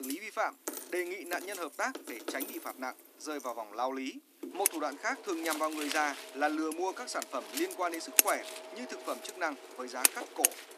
lý vi phạm đề nghị nạn nhân hợp tác để tránh bị phạt nặng rơi vào vòng lao lý một thủ đoạn khác thường nhằm vào người già là lừa mua các sản phẩm liên quan đến sức khỏe như thực phẩm chức năng với giá cắt cổ